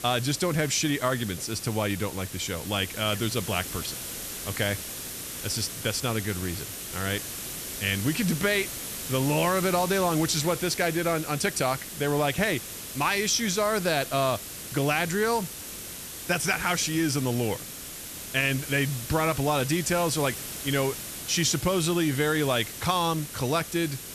Uh, just don't have shitty arguments as to why you don't like the show. Like, uh, there's a black person. Okay, that's just that's not a good reason. All right, and we could debate the lore of it all day long, which is what this guy did on on TikTok. They were like, hey, my issues are that uh, Galadriel. That's not how she is in the lore, and they brought up a lot of details. Or so like, you know she's supposedly very like calm collected